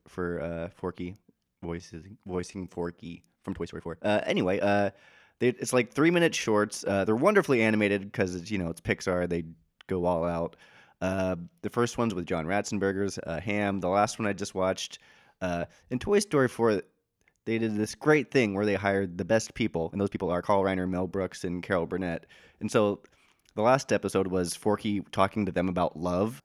for uh, Forky. Voices, voicing Forky from Toy Story 4. Uh, anyway, uh, they, it's like three-minute shorts. Uh, they're wonderfully animated because, you know, it's Pixar. They go all out. Uh, the first one's with John Ratzenberger's uh, Ham. The last one I just watched. Uh, in Toy Story 4, they did this great thing where they hired the best people, and those people are Carl Reiner, Mel Brooks, and Carol Burnett. And so the last episode was Forky talking to them about love